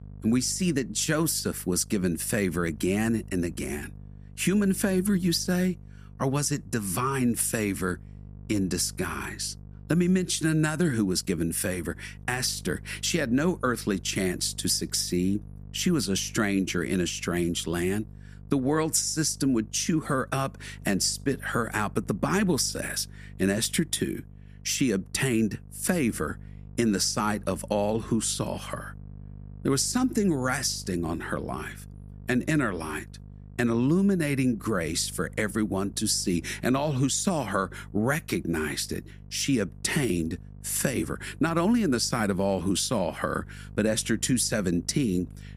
And we see that Joseph was given favor again and again. Human favor, you say? Or was it divine favor in disguise? let me mention another who was given favor esther she had no earthly chance to succeed she was a stranger in a strange land the world's system would chew her up and spit her out but the bible says in esther 2 she obtained favor in the sight of all who saw her there was something resting on her life an inner light an illuminating grace for everyone to see and all who saw her recognized it she obtained favor not only in the sight of all who saw her but Esther